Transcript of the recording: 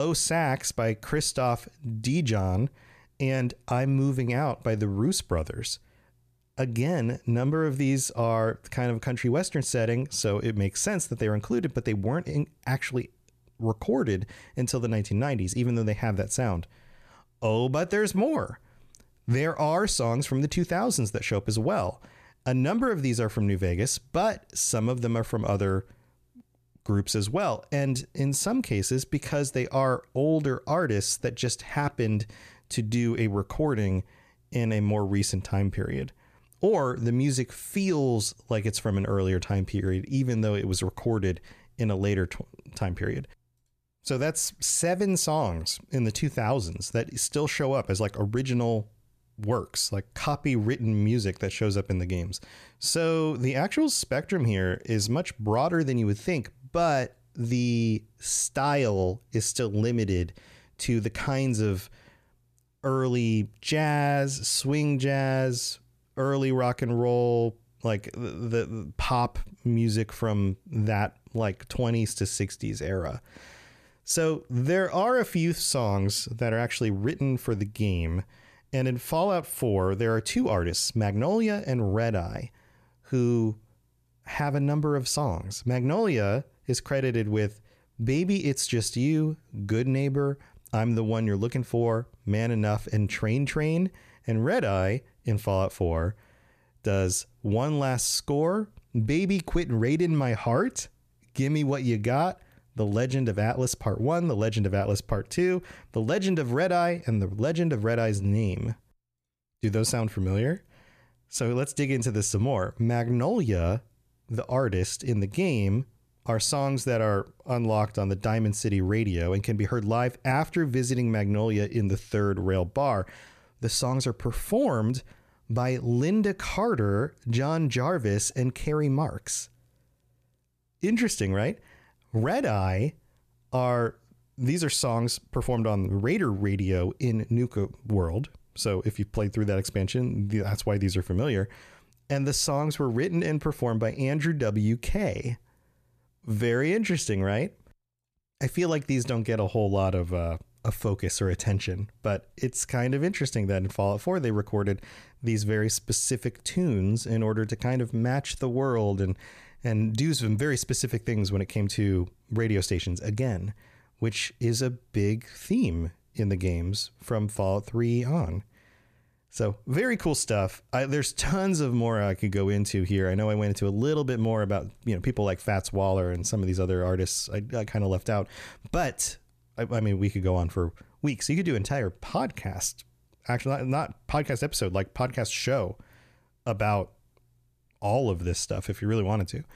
Sax by Christoph Dijon, and I'm Moving Out by the Roos Brothers again number of these are kind of a country western setting so it makes sense that they were included but they weren't in actually recorded until the 1990s even though they have that sound oh but there's more there are songs from the 2000s that show up as well a number of these are from new vegas but some of them are from other groups as well and in some cases because they are older artists that just happened to do a recording in a more recent time period or the music feels like it's from an earlier time period even though it was recorded in a later to- time period so that's seven songs in the 2000s that still show up as like original works like copy music that shows up in the games so the actual spectrum here is much broader than you would think but the style is still limited to the kinds of early jazz swing jazz Early rock and roll, like the, the pop music from that, like 20s to 60s era. So, there are a few songs that are actually written for the game. And in Fallout 4, there are two artists, Magnolia and Red Eye, who have a number of songs. Magnolia is credited with Baby It's Just You, Good Neighbor, I'm the One You're Looking For, Man Enough, and Train Train. And Red Eye. In Fallout 4, does one last score, baby? Quit raiding my heart. Give me what you got. The Legend of Atlas Part One, The Legend of Atlas Part Two, The Legend of Red Eye, and The Legend of Red Eye's Name. Do those sound familiar? So let's dig into this some more. Magnolia, the artist in the game, are songs that are unlocked on the Diamond City Radio and can be heard live after visiting Magnolia in the Third Rail Bar. The songs are performed by Linda Carter, John Jarvis, and Carrie Marks. Interesting, right? Red Eye are these are songs performed on Raider Radio in Nuka World. So, if you have played through that expansion, that's why these are familiar. And the songs were written and performed by Andrew W. K. Very interesting, right? I feel like these don't get a whole lot of. Uh, a focus or attention but it's kind of interesting that in fallout 4 they recorded these very specific tunes in order to kind of match the world and, and do some very specific things when it came to radio stations again which is a big theme in the games from fallout 3 on so very cool stuff I, there's tons of more i could go into here i know i went into a little bit more about you know people like fats waller and some of these other artists i, I kind of left out but I mean, we could go on for weeks. So you could do entire podcast, actually, not podcast episode, like podcast show about all of this stuff if you really wanted to.